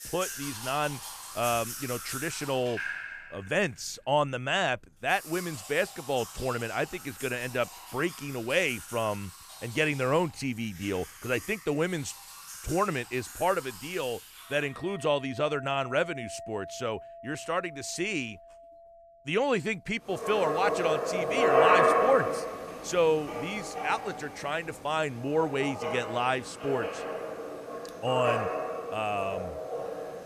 put these non, um, you know, traditional events on the map. That women's basketball tournament, I think, is going to end up breaking away from and getting their own TV deal because I think the women's tournament is part of a deal. That includes all these other non-revenue sports. So you're starting to see the only thing people fill are watching on TV are live sports. So these outlets are trying to find more ways to get live sports on um,